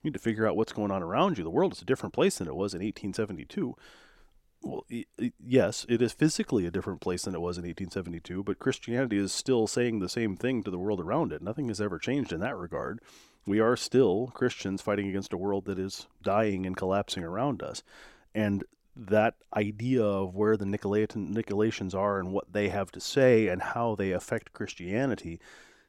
need to figure out what's going on around you the world is a different place than it was in 1872 well yes it is physically a different place than it was in 1872 but Christianity is still saying the same thing to the world around it nothing has ever changed in that regard we are still Christians fighting against a world that is dying and collapsing around us and that idea of where the Nicolaitan, Nicolaitans are and what they have to say and how they affect Christianity,